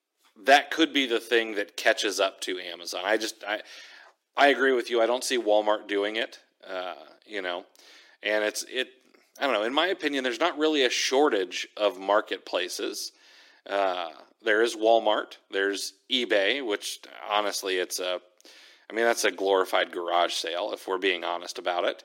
that could be the thing that catches up to Amazon. I just, I, I agree with you. I don't see Walmart doing it, uh, you know, and it's it. I don't know. In my opinion, there's not really a shortage of marketplaces. Uh there is Walmart, there's eBay which honestly it's a I mean that's a glorified garage sale if we're being honest about it.